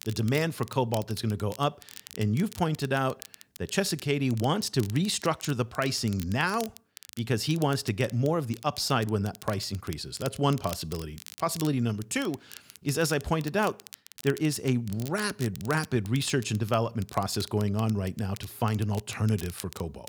the demand for cobalt is going to go up. And you've pointed out that Chesicade wants to restructure the pricing now because he wants to get more of the upside when that price increases. That's one possibility. Possibility number two is, as I pointed out, there is a rapid rapid research and development process going on right now to find an alternative for